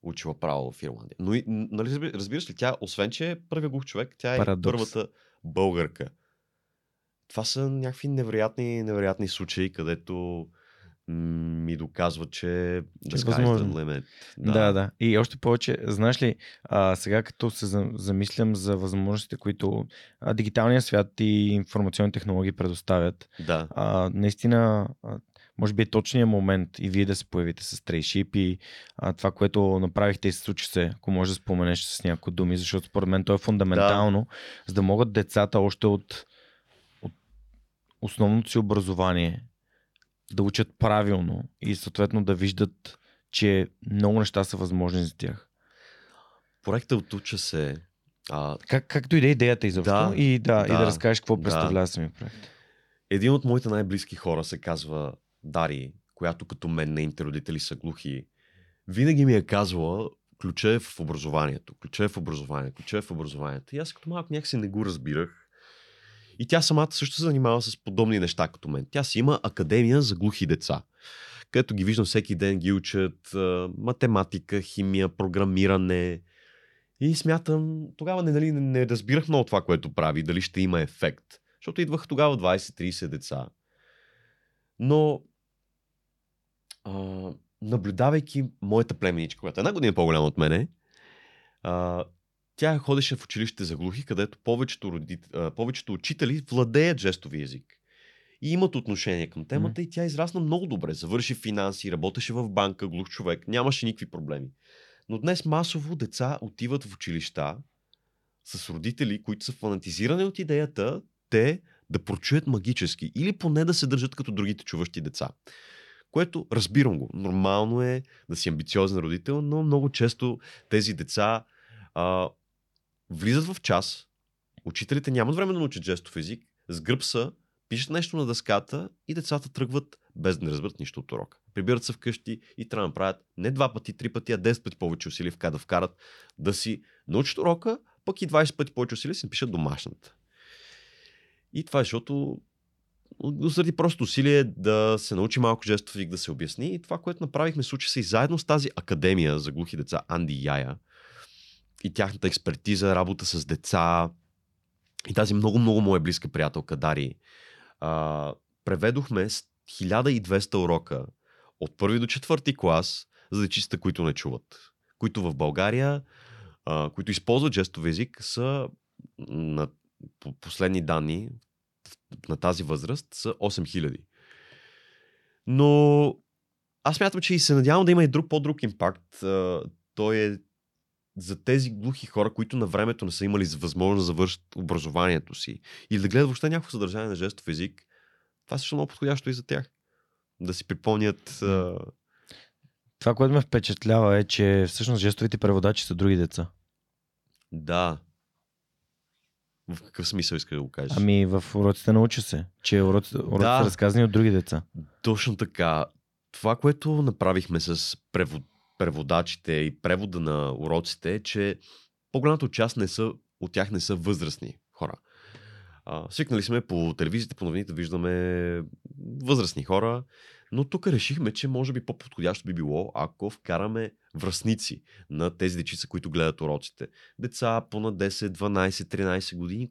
учила право в Ирландия. Но и нали, разбира ли, тя освен, че е първия глух човек, тя е Парадокс. първата българка. Това са някакви невероятни, невероятни случаи, където ми доказва, че да възможно да да да и още повече, знаеш ли, а сега като се замислям за възможностите, които а, дигиталния свят и информационни технологии предоставят, да. а наистина а, може би е точния момент и вие да се появите с трейшип и а това, което направихте и случи се, ако може да споменеш с някои думи, защото според мен то е фундаментално, да. за да могат децата още от, от основното си образование да учат правилно и съответно да виждат, че много неща са възможни за тях. Проектът от се... А... Как, както идеята и да идеята изобщо и, да, и да, да, и да, да разкажеш какво да, представлява да. самия проект. Един от моите най-близки хора се казва Дари, която като мен на родители са глухи. Винаги ми е казвала ключа е в образованието, ключа е в образованието, ключа е в образованието. И аз като малко някакси не го разбирах. И тя самата също се занимава с подобни неща като мен. Тя си има академия за глухи деца, където ги виждам всеки ден, ги учат е, математика, химия, програмиране. И смятам, тогава не, нали, не, не разбирах много това, което прави, дали ще има ефект. Защото идваха тогава 20-30 деца. Но е, наблюдавайки моята племеничка, която е една година по-голяма от мене, е, тя ходеше в училище за глухи, където повечето, роди... повечето учители владеят жестови язик и имат отношение към темата, mm. и тя израсна много добре, завърши финанси, работеше в банка, глух човек, нямаше никакви проблеми. Но днес масово деца отиват в училища с родители, които са фанатизирани от идеята, те да прочуят магически или поне да се държат като другите чуващи деца. Което, разбирам го, нормално е да си амбициозен родител, но много често тези деца влизат в час, учителите нямат време да научат жестов език, с гръб са, пишат нещо на дъската и децата тръгват без да не разберат нищо от урока. Прибират се вкъщи и трябва да направят не два пъти, три пъти, а 10 пъти повече усилия, вкарат да вкарат да си научат урока, пък и 20 пъти повече усилия си напишат домашната. И това защото, среди е защото заради просто усилие да се научи малко жестов език да се обясни. И това, което направихме, случи се са и заедно с тази академия за глухи деца Анди и Яя, и тяхната експертиза, работа с деца. И тази много-много моя близка приятелка Дари. А, преведохме с 1200 урока от първи до четвърти клас за дечиста, които не чуват. Които в България, а, които използват жестов език, са на последни данни на тази възраст са 8000. Но аз мятам, че и се надявам да има и друг по-друг импакт. А, той е за тези глухи хора, които на времето не са имали възможност да завършат образованието си и да гледат въобще някакво съдържание на жестов език, това е също е много подходящо и за тях. Да си припомнят. Да. Uh... Това, което ме впечатлява е, че всъщност жестовите преводачи са други деца. Да. В какъв смисъл искаш да го кажа? Ами в уроците науча се, че уроците да. са разказани от други деца. Точно така. Това, което направихме с превода, преводачите и превода на уроците, че по-голямата част не са, от тях не са възрастни хора. А, свикнали сме по телевизията, по новините, виждаме възрастни хора, но тук решихме, че може би по-подходящо би било, ако вкараме връзници на тези дечица, които гледат уроците. Деца по на 10, 12, 13 години,